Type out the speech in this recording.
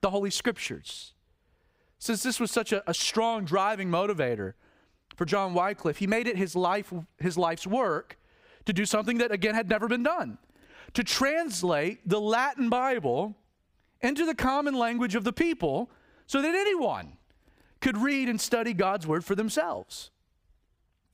the Holy Scriptures. Since this was such a, a strong driving motivator, for John Wycliffe he made it his life his life's work to do something that again had never been done to translate the latin bible into the common language of the people so that anyone could read and study god's word for themselves